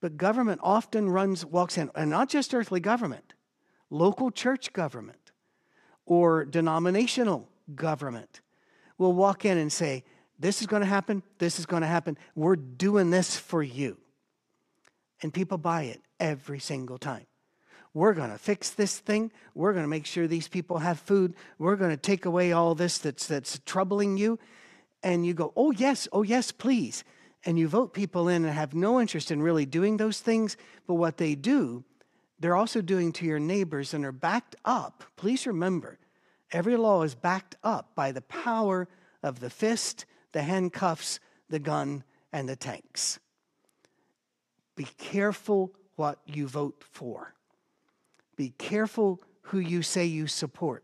but government often runs, walks in, and not just earthly government, local church government or denominational government will walk in and say, This is gonna happen, this is gonna happen, we're doing this for you. And people buy it every single time. We're gonna fix this thing, we're gonna make sure these people have food, we're gonna take away all this that's, that's troubling you. And you go, Oh, yes, oh, yes, please. And you vote people in and have no interest in really doing those things, but what they do, they're also doing to your neighbors and are backed up. Please remember, every law is backed up by the power of the fist, the handcuffs, the gun, and the tanks. Be careful what you vote for, be careful who you say you